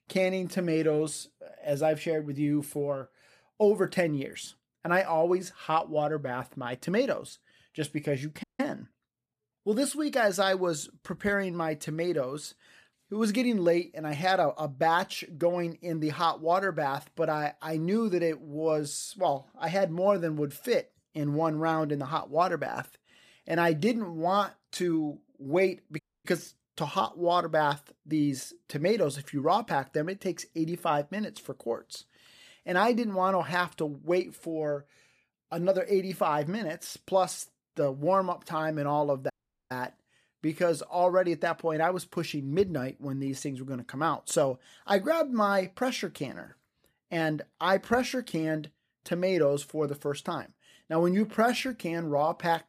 canning tomatoes as i've shared with you for over 10 years and i always hot water bath my tomatoes just because you can well this week as i was preparing my tomatoes it was getting late and i had a, a batch going in the hot water bath but I, I knew that it was well i had more than would fit in one round in the hot water bath and i didn't want to wait because to hot water bath these tomatoes if you raw pack them it takes 85 minutes for quarts and i didn't want to have to wait for another 85 minutes plus the warm up time and all of that because already at that point, I was pushing midnight when these things were gonna come out. So I grabbed my pressure canner and I pressure canned tomatoes for the first time. Now, when you pressure can raw